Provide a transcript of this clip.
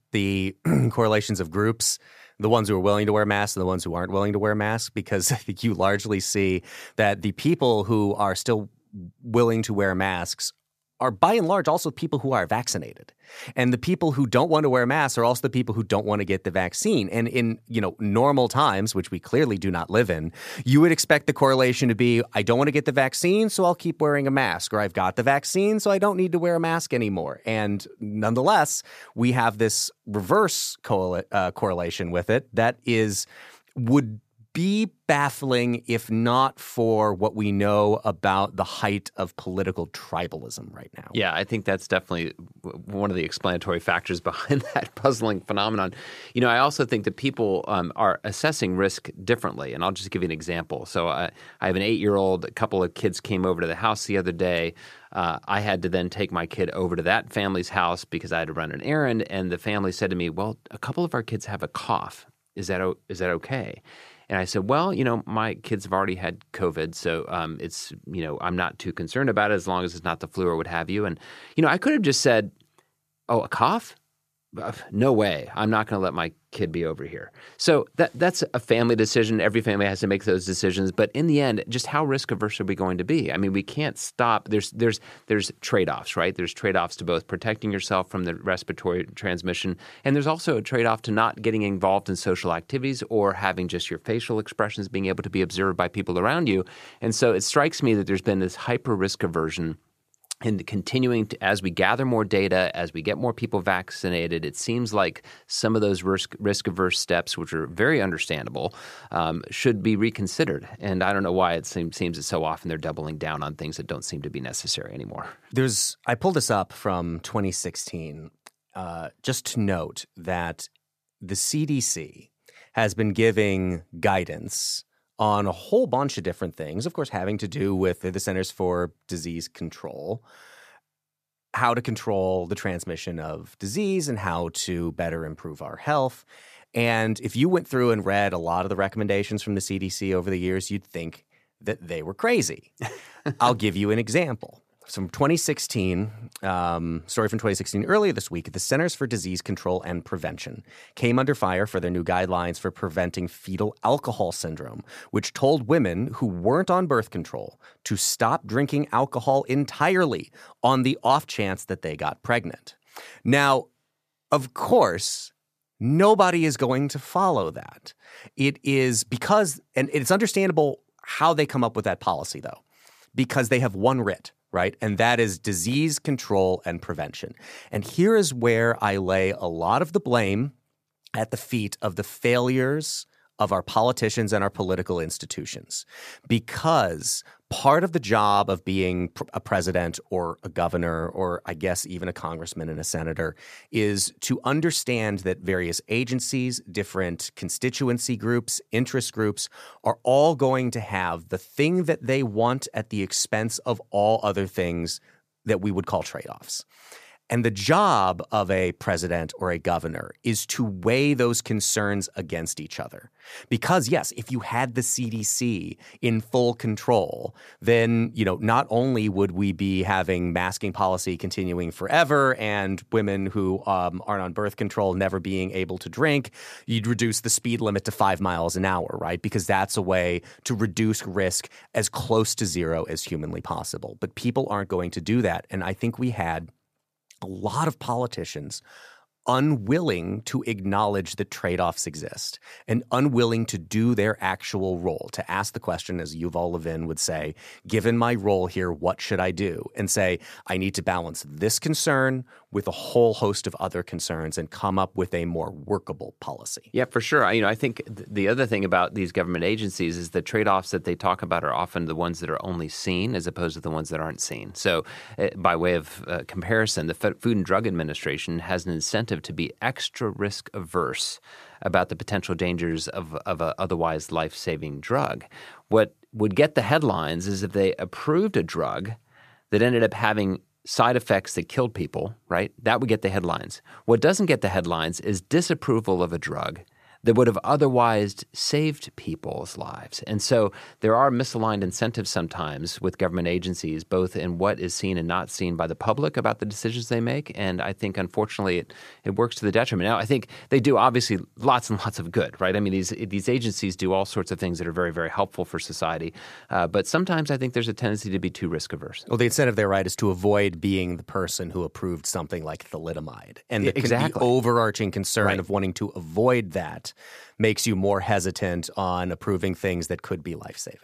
the correlations of groups, the ones who are willing to wear masks and the ones who aren't willing to wear masks, because I think you largely see that the people who are still willing to wear masks are by and large also people who are vaccinated and the people who don't want to wear masks are also the people who don't want to get the vaccine and in you know normal times which we clearly do not live in you would expect the correlation to be i don't want to get the vaccine so i'll keep wearing a mask or i've got the vaccine so i don't need to wear a mask anymore and nonetheless we have this reverse co- uh, correlation with it that is would be baffling, if not for what we know about the height of political tribalism right now. Yeah, I think that's definitely one of the explanatory factors behind that puzzling phenomenon. You know, I also think that people um, are assessing risk differently. And I'll just give you an example. So I, I have an eight-year-old. A couple of kids came over to the house the other day. Uh, I had to then take my kid over to that family's house because I had to run an errand. And the family said to me, "Well, a couple of our kids have a cough. Is that o- is that okay?" And I said, well, you know, my kids have already had COVID. So um, it's, you know, I'm not too concerned about it as long as it's not the flu or what have you. And, you know, I could have just said, oh, a cough? no way i'm not going to let my kid be over here so that, that's a family decision every family has to make those decisions but in the end just how risk averse are we going to be i mean we can't stop there's, there's, there's trade-offs right there's trade-offs to both protecting yourself from the respiratory transmission and there's also a trade-off to not getting involved in social activities or having just your facial expressions being able to be observed by people around you and so it strikes me that there's been this hyper risk aversion and continuing to as we gather more data, as we get more people vaccinated, it seems like some of those risk, risk-averse steps, which are very understandable, um, should be reconsidered. And I don't know why it seems, seems that so often they're doubling down on things that don't seem to be necessary anymore. There's, I pulled this up from 2016, uh, just to note that the CDC has been giving guidance. On a whole bunch of different things, of course, having to do with the Centers for Disease Control, how to control the transmission of disease, and how to better improve our health. And if you went through and read a lot of the recommendations from the CDC over the years, you'd think that they were crazy. I'll give you an example. So from 2016, um, story from 2016. Earlier this week, the Centers for Disease Control and Prevention came under fire for their new guidelines for preventing fetal alcohol syndrome, which told women who weren't on birth control to stop drinking alcohol entirely on the off chance that they got pregnant. Now, of course, nobody is going to follow that. It is because, and it's understandable how they come up with that policy, though. Because they have one writ, right? And that is disease control and prevention. And here is where I lay a lot of the blame at the feet of the failures. Of our politicians and our political institutions. Because part of the job of being a president or a governor, or I guess even a congressman and a senator, is to understand that various agencies, different constituency groups, interest groups are all going to have the thing that they want at the expense of all other things that we would call trade offs. And the job of a president or a governor is to weigh those concerns against each other because yes, if you had the CDC in full control, then you know not only would we be having masking policy continuing forever and women who um, aren't on birth control never being able to drink, you'd reduce the speed limit to five miles an hour, right because that's a way to reduce risk as close to zero as humanly possible. But people aren't going to do that, and I think we had a lot of politicians unwilling to acknowledge that trade-offs exist and unwilling to do their actual role to ask the question as yuval levin would say given my role here what should i do and say i need to balance this concern with a whole host of other concerns and come up with a more workable policy yeah for sure i, you know, I think th- the other thing about these government agencies is the trade-offs that they talk about are often the ones that are only seen as opposed to the ones that aren't seen so uh, by way of uh, comparison the F- food and drug administration has an incentive to be extra risk averse about the potential dangers of, of an otherwise life-saving drug what would get the headlines is if they approved a drug that ended up having Side effects that killed people, right? That would get the headlines. What doesn't get the headlines is disapproval of a drug that would have otherwise saved people's lives. and so there are misaligned incentives sometimes with government agencies, both in what is seen and not seen by the public about the decisions they make. and i think, unfortunately, it, it works to the detriment. now, i think they do obviously lots and lots of good. right? i mean, these, these agencies do all sorts of things that are very, very helpful for society. Uh, but sometimes, i think, there's a tendency to be too risk-averse. well, the incentive there, right, is to avoid being the person who approved something like thalidomide. and the, exactly. the overarching concern right. of wanting to avoid that makes you more hesitant on approving things that could be